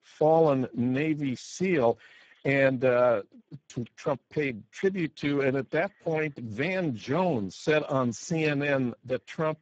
fallen Navy seal and uh, to Trump paid tribute to. And at that point, Van Jones said on CNN that Trump,